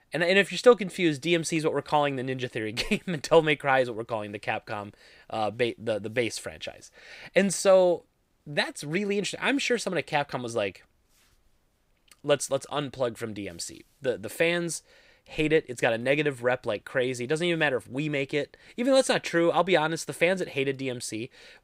And if you're still confused, DMC is what we're calling the Ninja Theory game, and Tell Me Cry is what we're calling the Capcom, uh, ba- the the base franchise. And so that's really interesting. I'm sure someone at Capcom was like, let's let's unplug from DMC. The the fans. Hate it. It's got a negative rep like crazy. Doesn't even matter if we make it. Even though that's not true, I'll be honest. The fans that hated DMC,